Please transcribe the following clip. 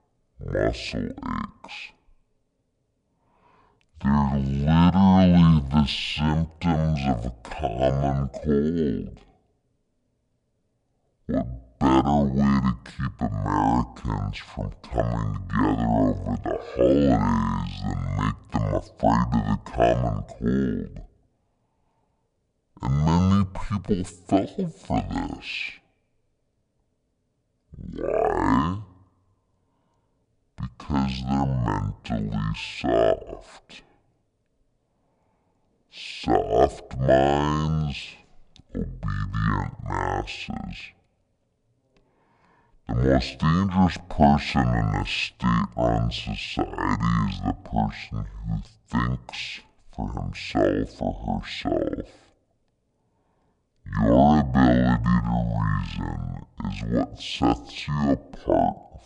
muscle aches. They're literally the symptoms of a common cold. What better way to keep Americans from coming together over the holidays than make them afraid of the common cold? And many people fell for this. Why? Because they're mentally soft. Soft minds, obedient masses. The most dangerous person in a state run society is the person who thinks for himself or herself. Your ability to reason is what sets you apart